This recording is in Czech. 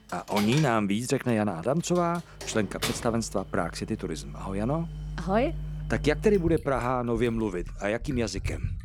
A o ní nám víc řekne Jana Adamcová, členka představenstva Prague City Turism. Ahoj, Jano? Ahoj? Tak jak tedy bude Praha nově mluvit a jakým jazykem?